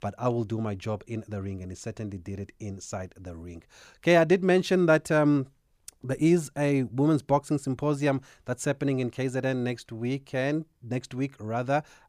but I will do my job in the ring and he certainly did it inside the ring. Okay, I did mention that um, there is a women's boxing symposium that's happening in KZN next week next week rather